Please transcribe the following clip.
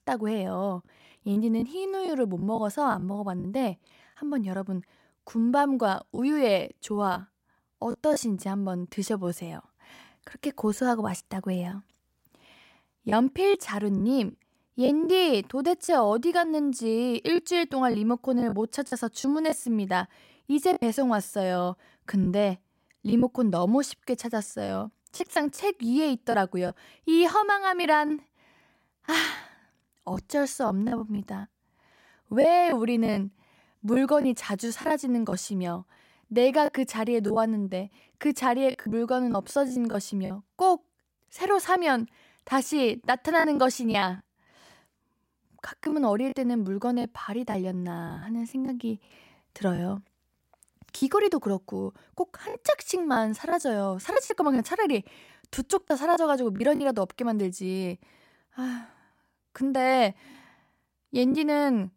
해요. 얜디는 흰 우유를 못 먹어서 안 먹어봤는데 한번 여러분 군밤과 우유의 조화 어떠신지 한번 드셔보세요. 그렇게 고소하고 맛있다고 해요. 연필자루님, 얜디 도대체 어디 갔는지 일주일 동안 리모컨을 못 찾아서 주문했습니다. 이제 배송 왔어요. 근데 리모콘 너무 쉽게 찾았어요. 책상 책 위에 있더라고요. 이 허망함이란 아 어쩔 수 없나 봅니다. 왜 우리는 물건이 자주 사라지는 것이며 내가 그 자리에 놓았는데 그 자리에 그 물건은 없어진 것이며 꼭 새로 사면 다시 나타나는 것이냐 가끔은 어릴 때는 물건에 발이 달렸나 하는 생각이 들어요. 귀걸이도 그렇고 꼭한 짝씩만 사라져요 사라질 거면 그냥 차라리 두쪽다 사라져가지고 미련이라도 없게 만들지 아 근데 옌디는